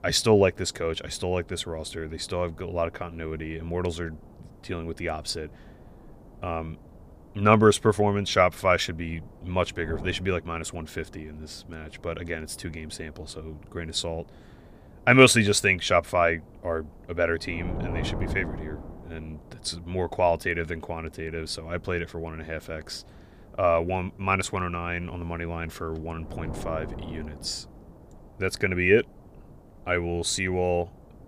I still like this coach. I still like this roster. They still have a lot of continuity. Immortals are dealing with the opposite. Um, numbers, performance, Shopify should be much bigger. They should be like minus 150 in this match, but again, it's two game sample, so grain of salt. I mostly just think Shopify are a better team and they should be favored here. And it's more qualitative than quantitative. So I played it for 1.5x, minus uh, one minus 109 on the money line for 1.5 units. That's going to be it. I will see you all